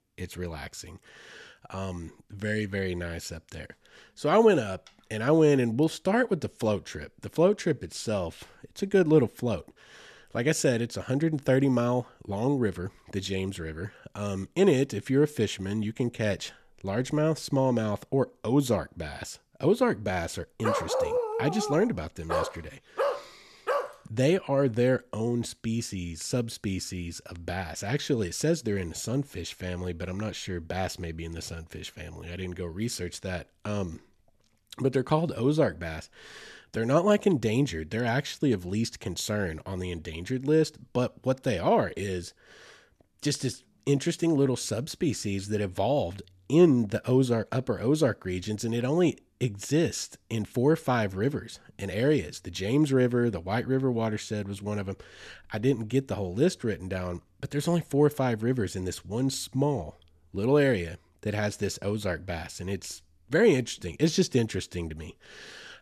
it's relaxing. Um very, very nice up there. So I went up and I went and we'll start with the float trip. The float trip itself, it's a good little float. Like I said, it's a 130 mile long river, the James River. Um, in it, if you're a fisherman, you can catch largemouth, smallmouth, or ozark bass. Ozark bass are interesting. I just learned about them yesterday they are their own species subspecies of bass actually it says they're in the sunfish family but i'm not sure bass may be in the sunfish family i didn't go research that um, but they're called ozark bass they're not like endangered they're actually of least concern on the endangered list but what they are is just this interesting little subspecies that evolved in the ozark upper ozark regions and it only Exist in four or five rivers and areas. The James River, the White River watershed was one of them. I didn't get the whole list written down, but there's only four or five rivers in this one small little area that has this Ozark bass. And it's very interesting. It's just interesting to me.